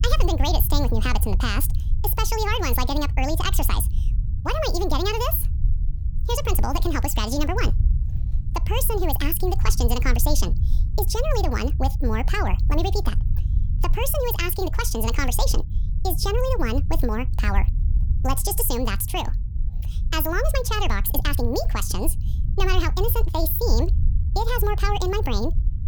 I haven't been great at staying with new habits in the past, especially hard ones like getting up early to exercise. What am I even getting out of this? Here's a principle that can help with strategy number one. The person who is asking the questions in a conversation is generally the one with more power. Let me repeat that. The person who is asking the questions in a conversation is generally the one with more power. Let's just assume that's true. As long as my chatterbox is asking me questions, no matter how innocent they seem, it has more power in my brain